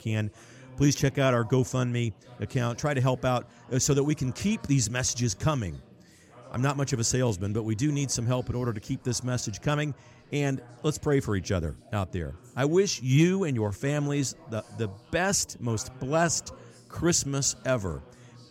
please check out our gofundme account try to help out so that we can keep these messages coming I'm not much of a salesman, but we do need some help in order to keep this message coming. And let's pray for each other out there. I wish you and your families the, the best, most blessed Christmas ever.